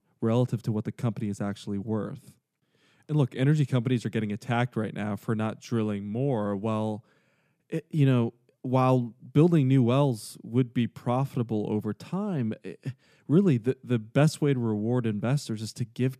relative to what the company is actually worth. And look, energy companies are getting attacked right now for not drilling more. Well, you know, while building new wells would be profitable over time, it, really the, the best way to reward investors is to give